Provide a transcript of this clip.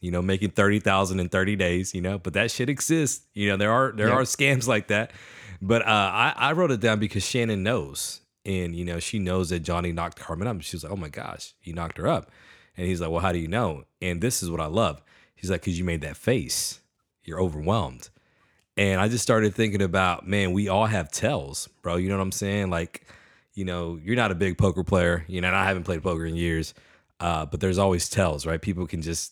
You know, making thirty thousand in thirty days. You know, but that shit exists. You know, there are there yeah. are scams like that. But uh, I, I wrote it down because Shannon knows, and you know, she knows that Johnny knocked Carmen up. She's like, oh my gosh, he knocked her up. And he's like, well, how do you know? And this is what I love. He's like, cause you made that face, you're overwhelmed, and I just started thinking about, man, we all have tells, bro. You know what I'm saying? Like, you know, you're not a big poker player, you know, and I haven't played poker in years, uh, but there's always tells, right? People can just